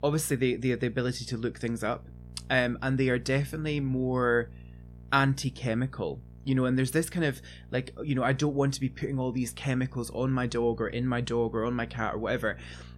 obviously they, they have the ability to look things up, um, and they are definitely more anti chemical, you know, and there's this kind of like, you know, I don't want to be putting all these chemicals on my dog or in my dog or on my cat or whatever.